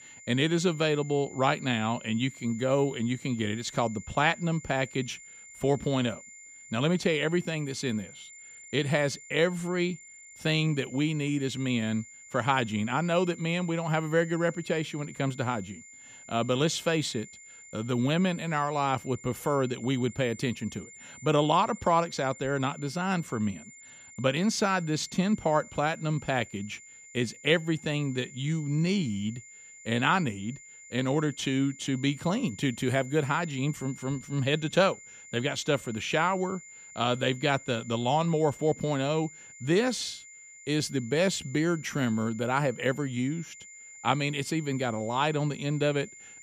and it is available right now, and you can go and you can get it. It's called the Platinum Package 4.0. Now let me tell you everything that's in this. It has everything that we need as men for hygiene. I know that men we don't have a very good reputation when it comes to hygiene, uh, but let's face it, uh, the women in our life would prefer that we would pay attention to it. But a lot of products out there are not designed for men but inside this 10 part platinum package is everything that you need and i need in order to to be clean to, to have good hygiene from, from from head to toe they've got stuff for the shower uh, they've got the the lawnmower 4.0 this is the best beard trimmer that i have ever used I mean, it's even got a light on the end of it